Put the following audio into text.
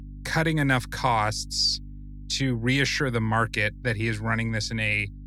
cutting enough costs to reassure the market that he is running this in a